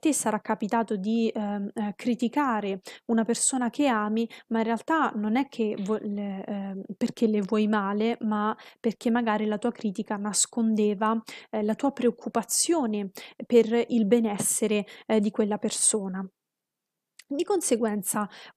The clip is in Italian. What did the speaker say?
te sarà capitato di eh, criticare una persona che ami, ma in realtà non è che vo- le, eh, perché le vuoi male, ma perché magari la tua critica nascondeva eh, la tua preoccupazione per il benessere eh, di quella persona. Di conseguenza,